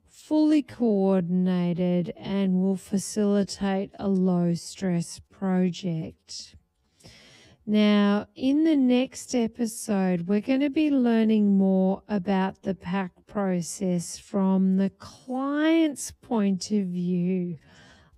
Fully coordinated and will facilitate a low stress project. Now, in the next episode, we're going to be learning more about the pack process from the client's point of view.